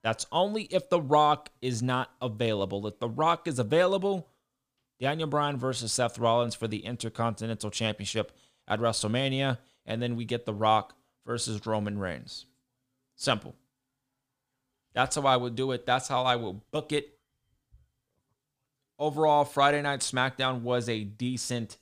That's only if The Rock is not available. If The Rock is available, Daniel Bryan versus Seth Rollins for the Intercontinental Championship at WrestleMania. And then we get The Rock versus Roman Reigns. Simple. That's how I would do it. That's how I will book it overall friday night smackdown was a decent